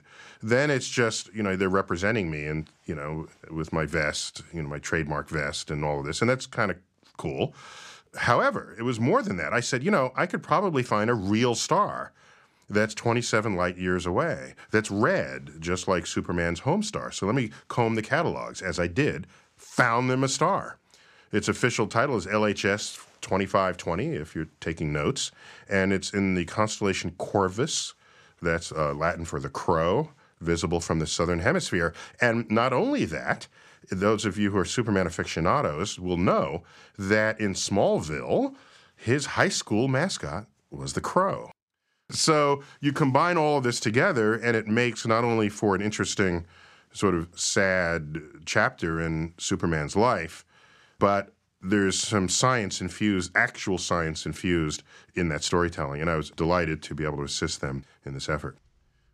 then it's just you know they're representing me and you know with my vest, you know my trademark vest and all of this and that's kind of cool. However, it was more than that. I said, you know, I could probably find a real star that's 27 light years away, that's red, just like Superman's home star. So let me comb the catalogs. As I did, found them a star. Its official title is LHS 2520, if you're taking notes. And it's in the constellation Corvus, that's uh, Latin for the crow, visible from the southern hemisphere. And not only that, those of you who are Superman aficionados will know that in Smallville, his high school mascot was the crow. So you combine all of this together, and it makes not only for an interesting, sort of sad chapter in Superman's life, but there's some science infused, actual science infused in that storytelling. And I was delighted to be able to assist them in this effort.